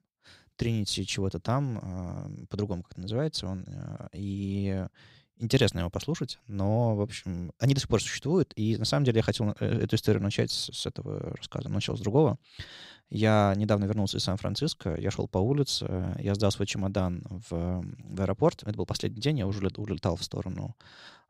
Тринити чего-то там по-другому как это называется он и интересно его послушать но в общем они до сих пор существуют и на самом деле я хотел эту историю начать с этого рассказа начал с другого я недавно вернулся из Сан-Франциско я шел по улице я сдал свой чемодан в в аэропорт это был последний день я уже летал в сторону